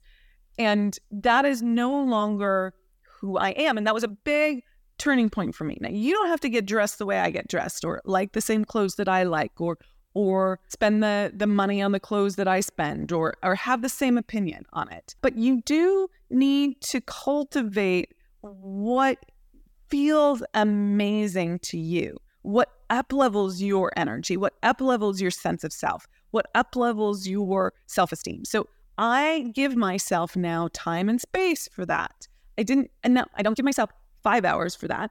And that is no longer who I am. And that was a big turning point for me. Now, you don't have to get dressed the way I get dressed or like the same clothes that I like or or spend the, the money on the clothes that I spend, or, or have the same opinion on it. But you do need to cultivate what feels amazing to you, what up levels your energy, what up levels your sense of self, what up levels your self esteem. So I give myself now time and space for that. I didn't, and no, I don't give myself five hours for that.